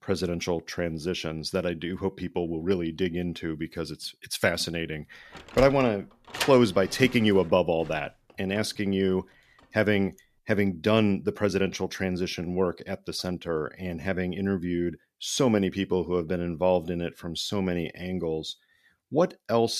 Presidential Transitions," that I do hope people will really dig into because it's it's fascinating. But I want to close by taking you above all that and asking you, having having done the presidential transition work at the center and having interviewed so many people who have been involved in it from so many angles, what